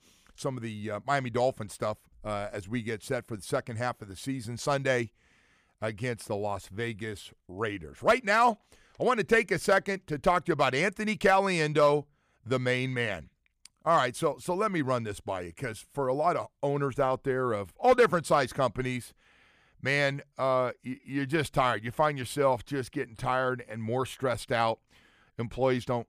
some of the uh, Miami Dolphins stuff uh, as we get set for the second half of the season, Sunday, against the Las Vegas Raiders. Right now, I want to take a second to talk to you about Anthony Caliendo, the main man. All right, so, so let me run this by you because for a lot of owners out there of all different size companies, man, uh, you're just tired. You find yourself just getting tired and more stressed out employees don't